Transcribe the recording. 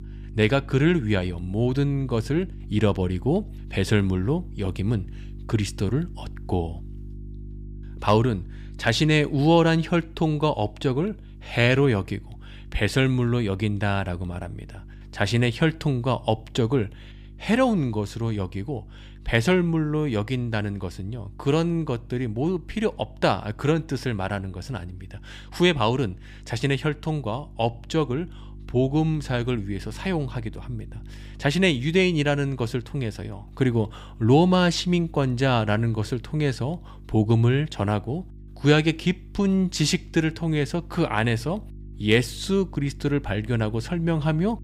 내가 그를 위하여 모든 것을 잃어버리고 배설물로 여김은 그리스도를 얻고. 바울은 자신의 우월한 혈통과 업적을 해로 여기고 배설물로 여긴다 라고 말합니다. 자신의 혈통과 업적을 해로운 것으로 여기고 배설물로 여긴다는 것은요. 그런 것들이 모두 필요 없다. 그런 뜻을 말하는 것은 아닙니다. 후에 바울은 자신의 혈통과 업적을 복음 사역을 위해서 사용하기도 합니다. 자신의 유대인이라는 것을 통해서요. 그리고 로마 시민권자라는 것을 통해서 복음을 전하고 구약의 깊은 지식들을 통해서 그 안에서 예수 그리스도를 발견하고 설명하며